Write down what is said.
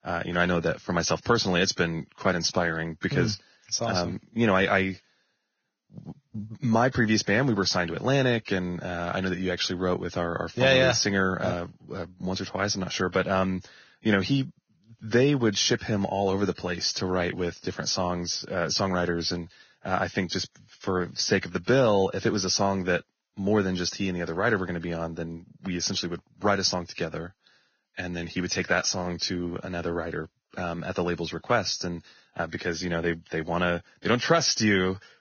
uh, you know i know that for myself personally it's been quite inspiring because mm, it's awesome. um, you know I, I my previous band we were signed to atlantic and uh, i know that you actually wrote with our, our former yeah, yeah. singer yeah. Uh, once or twice i'm not sure but um, you know he they would ship him all over the place to write with different songs uh, songwriters and uh, i think just for sake of the bill if it was a song that more than just he and the other writer were going to be on, then we essentially would write a song together. And then he would take that song to another writer um, at the label's request. And uh, because, you know, they they want to, they don't trust you